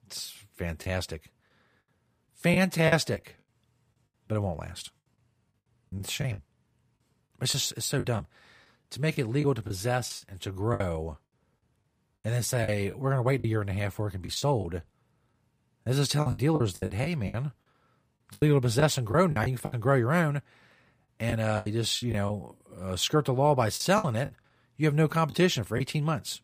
It's fantastic, fantastic, but it won't last. And it's a shame. It's just—it's so dumb to make it legal to possess and to grow, and then say we're gonna wait a year and a half for it can be sold. This is telling dealers that hey man, it's legal to possess and grow now. You can fucking grow your own, and uh, you just you know uh, skirt the law by selling it. You have no competition for eighteen months,